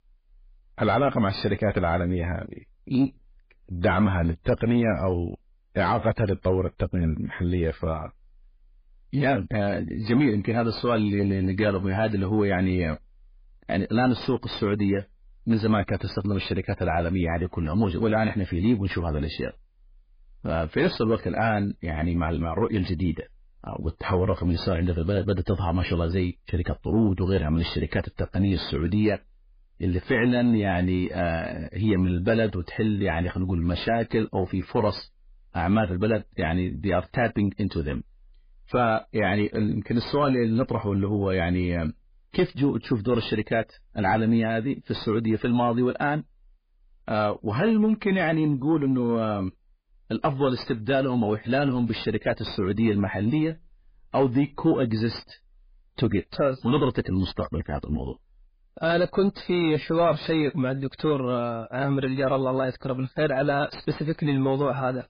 العلاقه مع الشركات العالميه هذه دعمها للتقنيه او اعاقتها لتطور التقنيه المحليه ف يعني جميل يمكن هذا السؤال اللي, اللي قاله هذا اللي هو يعني يعني الان السوق السعوديه من زمان كانت تستخدم الشركات العالميه هذه كلها موجود. والان احنا في ليب ونشوف هذه الاشياء في نفس الوقت الان يعني مع مع الرؤيه الجديده والتحول الرقمي اللي صار عندنا في البلد بدات تظهر ما شاء الله زي شركه طرود وغيرها من الشركات التقنيه السعوديه اللي فعلا يعني آه هي من البلد وتحل يعني خلينا نقول مشاكل او في فرص اعمال في البلد يعني they are tapping into them فيعني يمكن السؤال اللي نطرحه اللي هو يعني آه كيف جو تشوف دور الشركات العالميه هذه في السعوديه في الماضي والان آه وهل ممكن يعني نقول انه آه الافضل استبدالهم او احلالهم بالشركات السعوديه المحليه او ذي coexist توجد ونظرتك للمستقبل في هذا الموضوع انا كنت في حوار شيق مع الدكتور عامر الجار الله يذكره بالخير على سبيسيفيكلي الموضوع هذا